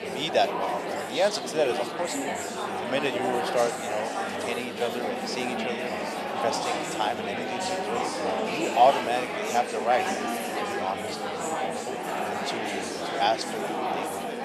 Be that vulnerable?" And the answer to that is, of course, you are. The minute you start, you know, entertaining each other and seeing each other investing time and energy into each other you automatically have the right to be honest to be vulnerable and to to ask for what you think